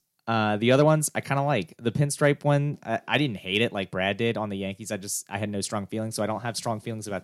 Uh, the other ones I kind of like. The pinstripe one, I, I didn't hate it like Brad did on the Yankees. I just I had no strong feelings, so I don't have strong feelings